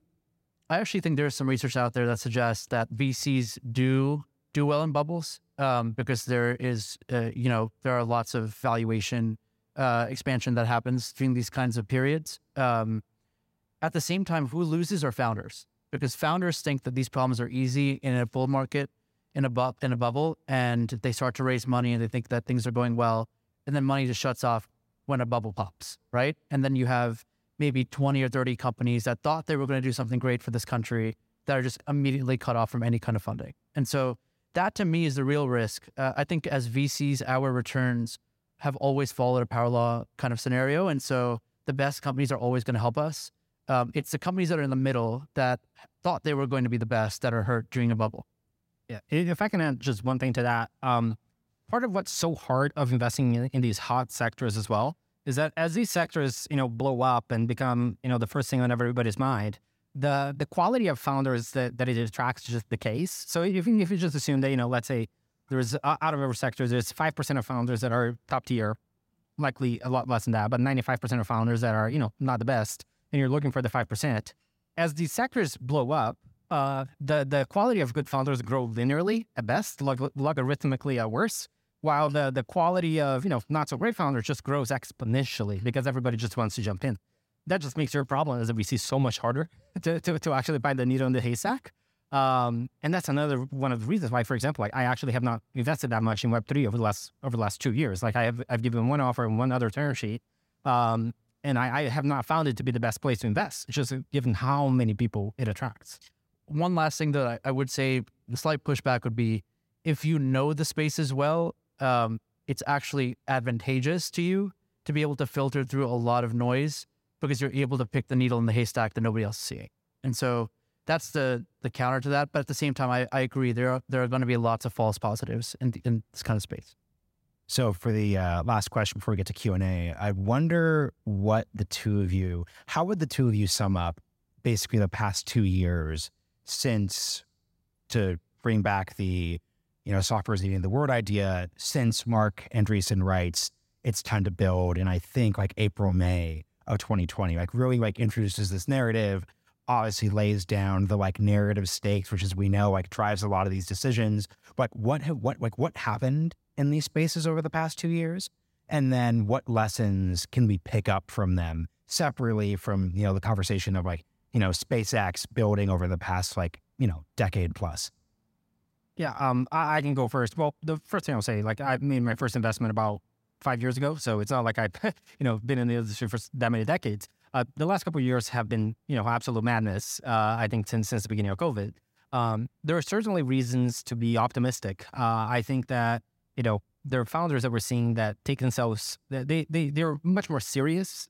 I actually think there's some research out there that suggests that VCs do do well in bubbles um, because there is, uh, you know, there are lots of valuation uh, expansion that happens during these kinds of periods. Um, at the same time, who loses are founders because founders think that these problems are easy in a bull market. In a, bu- in a bubble, and they start to raise money and they think that things are going well. And then money just shuts off when a bubble pops, right? And then you have maybe 20 or 30 companies that thought they were going to do something great for this country that are just immediately cut off from any kind of funding. And so that to me is the real risk. Uh, I think as VCs, our returns have always followed a power law kind of scenario. And so the best companies are always going to help us. Um, it's the companies that are in the middle that thought they were going to be the best that are hurt during a bubble. Yeah, if I can add just one thing to that, um, part of what's so hard of investing in, in these hot sectors as well is that as these sectors you know blow up and become you know the first thing on everybody's mind, the the quality of founders that, that it attracts is just the case. So if you just assume that you know let's say there's out of every sector there's five percent of founders that are top tier, likely a lot less than that, but ninety five percent of founders that are you know not the best, and you're looking for the five percent, as these sectors blow up. Uh, the the quality of good founders grow linearly at best, logarithmically at worst, while the the quality of you know not so great founders just grows exponentially because everybody just wants to jump in. That just makes your problem as a we see so much harder to to, to actually find the needle in the haystack, um, and that's another one of the reasons why, for example, I, I actually have not invested that much in Web three over the last over the last two years. Like I have I've given one offer and one other term sheet, um, and I, I have not found it to be the best place to invest, just given how many people it attracts one last thing that i would say the slight pushback would be if you know the space as well um, it's actually advantageous to you to be able to filter through a lot of noise because you're able to pick the needle in the haystack that nobody else is seeing and so that's the, the counter to that but at the same time i, I agree there are, there are going to be lots of false positives in, in this kind of space so for the uh, last question before we get to q and i wonder what the two of you how would the two of you sum up basically the past two years since to bring back the you know software is eating the world idea, since Mark Andreessen writes, it's time to build, and I think like April May of twenty twenty like really like introduces this narrative. Obviously, lays down the like narrative stakes, which as we know like drives a lot of these decisions. But what what like what happened in these spaces over the past two years, and then what lessons can we pick up from them separately from you know the conversation of like you know, SpaceX building over the past, like, you know, decade plus? Yeah, Um, I, I can go first. Well, the first thing I'll say, like, I made my first investment about five years ago. So it's not like I've, you know, been in the industry for that many decades. Uh, the last couple of years have been, you know, absolute madness, uh, I think, since, since the beginning of COVID. Um, there are certainly reasons to be optimistic. Uh, I think that, you know, there are founders that we're seeing that take themselves; they they they're much more serious